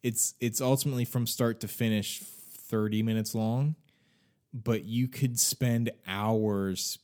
it's, it's ultimately from start to finish, 30 minutes long but you could spend hours